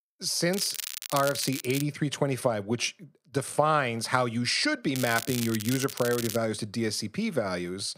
since RFC eighty three twenty five, which defines how you should be mapping your user priority values to DSCP values,